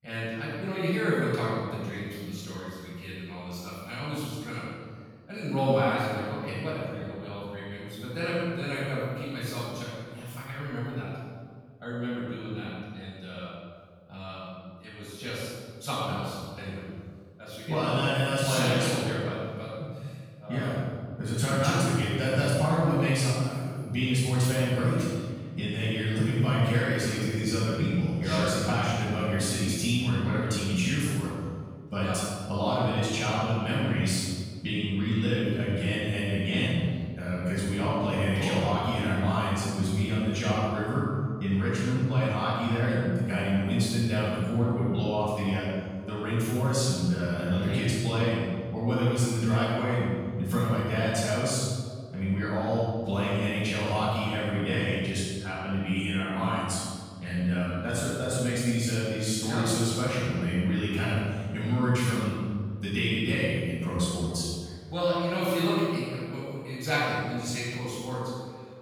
and I, you know, you hear everyone talking about the dreams and the stories of a kid and all this stuff. And I always was kind of, I didn't roll my eyes. I'm like, okay, whatever, you know, we all have great memories, but then, I then I've got to keep myself in check. But yeah, fuck, I remember that. I remember doing that. And, uh, um, it was just something else anyway. As we get well, and that and that's why sentimental I it's, here, but but uh, yeah, it's hard not Jim, to get that. That's part of what makes being a sports fan great, in that you're living vicariously through these other people. You're sure. obviously passionate about your city's team or whatever team you cheer for, but yeah. a lot of it is childhood memories being relived again and again. Because uh, we all played NHL totally. hockey in yeah. our minds. It was me on the Jock River in Richmond playing hockey there. The guy named Winston down in the corner would blow off the. Uh, the rink for us, and uh, and let the mm-hmm. kids play, and or whether it was in the driveway and in front of my dad's house. I mean, we are all playing NHL hockey every day. It just happened to be in our minds, and um, that's what that's what makes these uh, these stories yeah. so special when they really kind of emerge from the day to day in pro sports. Well, you know, if you look exactly when you say pro sports,